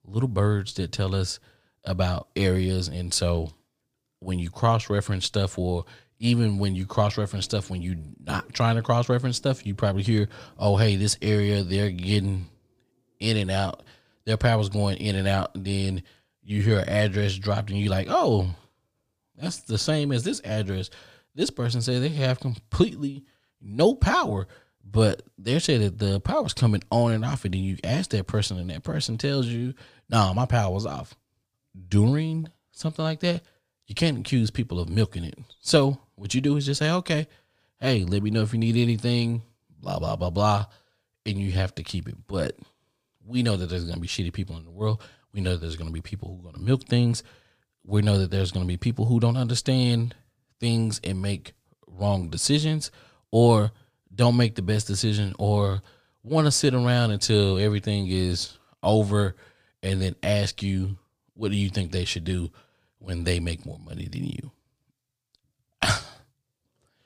little birds that tell us about areas and so when you cross reference stuff or even when you cross reference stuff when you are not trying to cross reference stuff, you probably hear, Oh, hey, this area, they're getting in and out, their power's going in and out, and then you hear an address dropped and you like, Oh, That's the same as this address. This person says they have completely no power, but they say that the power's coming on and off. And then you ask that person, and that person tells you, Nah, my power was off. During something like that, you can't accuse people of milking it. So what you do is just say, Okay, hey, let me know if you need anything, blah, blah, blah, blah. And you have to keep it. But we know that there's gonna be shitty people in the world. We know that there's gonna be people who are gonna milk things. We know that there's going to be people who don't understand things and make wrong decisions or don't make the best decision or want to sit around until everything is over and then ask you, what do you think they should do when they make more money than you